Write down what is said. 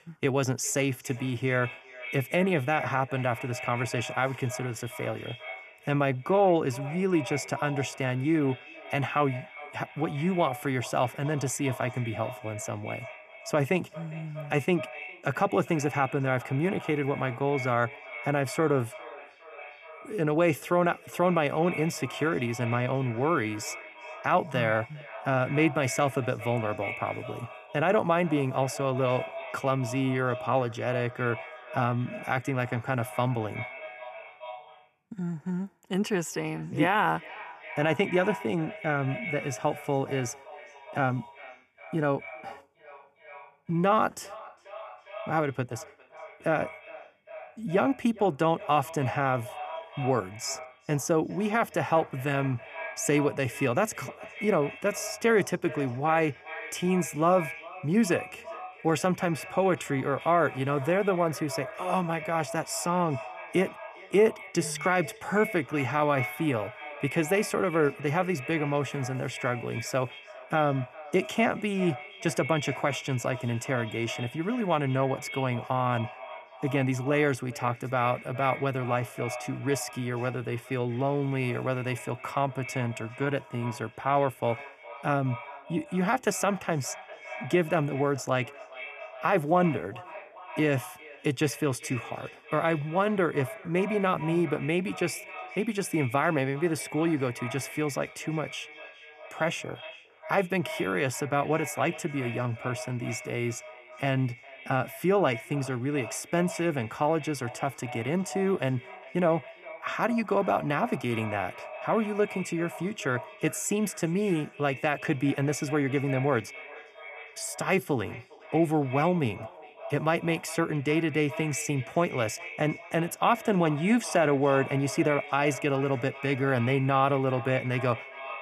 it wasn't safe to be here. If any of that happened after this conversation, I would consider this a failure. And my goal is really just to understand you and how you, what you want for yourself, and then to see if I can be helpful in some way. So I think mm-hmm. I think a couple of things have happened there. I've communicated what my goals are and I've sort of in a way thrown out thrown my own insecurities and my own worries out mm-hmm. there uh made myself a bit vulnerable probably. And I don't mind being also a little clumsy or apologetic or um acting like I'm kind of fumbling. hmm Interesting. Yeah. yeah. And I think the other thing um that is helpful is um, you know, not how would I put this? Uh, young people don't often have Words and so we have to help them say what they feel. That's you know that's stereotypically why teens love music or sometimes poetry or art. You know they're the ones who say, oh my gosh, that song it it described perfectly how I feel because they sort of are they have these big emotions and they're struggling. So um, it can't be just a bunch of questions like an interrogation if you really want to know what's going on again these layers we talked about about whether life feels too risky or whether they feel lonely or whether they feel competent or good at things or powerful um, you, you have to sometimes give them the words like i've wondered if it just feels too hard or i wonder if maybe not me but maybe just maybe just the environment maybe the school you go to just feels like too much pressure i've been curious about what it's like to be a young person these days and uh, feel like things are really expensive and colleges are tough to get into and you know how do you go about navigating that how are you looking to your future it seems to me like that could be and this is where you're giving them words stifling overwhelming it might make certain day-to-day things seem pointless and and it's often when you've said a word and you see their eyes get a little bit bigger and they nod a little bit and they go